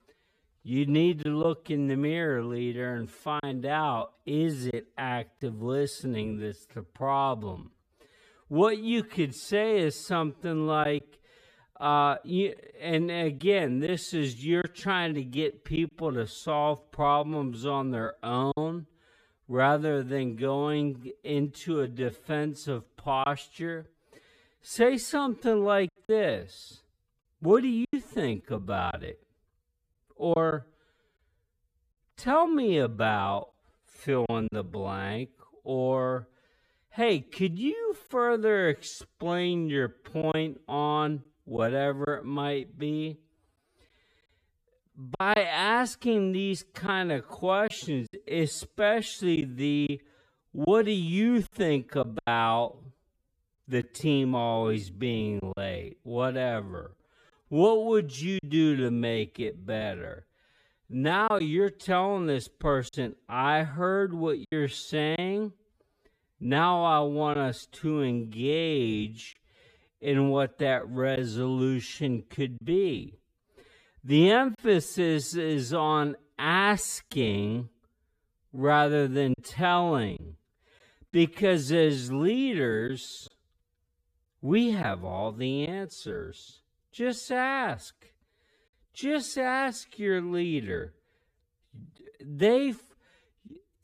you need to look in the mirror leader and find out is it active listening that's the problem what you could say is something like uh, you, and again this is you're trying to get people to solve problems on their own rather than going into a defensive posture say something like this what do you think about it or tell me about fill in the blank or hey could you further explain your point on whatever it might be by asking these kind of questions especially the what do you think about the team always being late whatever what would you do to make it better now you're telling this person i heard what you're saying now i want us to engage in what that resolution could be the emphasis is on asking rather than telling because as leaders we have all the answers just ask just ask your leader they